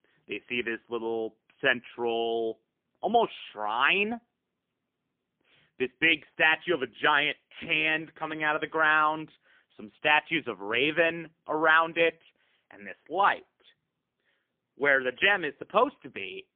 They see this little central almost shrine. This big statue of a giant hand coming out of the ground, some statues of raven around it, and this light where the gem is supposed to be,